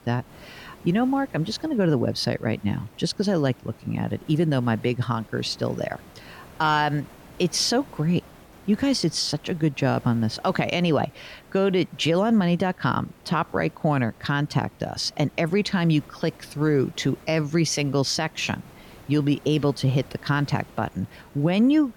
that. You know, Mark, I'm just going to go to the website right now just because I like looking at it, even though my big honker is still there. Um, it's so great. You guys did such a good job on this. Okay, anyway, go to JillOnMoney.com, top right corner, contact us. And every time you click through to every single section, you'll be able to hit the contact button. When you